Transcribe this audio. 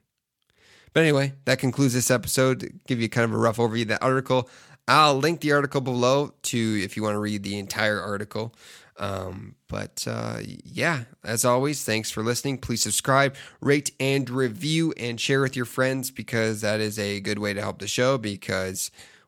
But anyway, that concludes this episode. To give you kind of a rough overview of the article. I'll link the article below to if you want to read the entire article. Um, but uh, yeah, as always, thanks for listening. Please subscribe, rate, and review, and share with your friends because that is a good way to help the show because,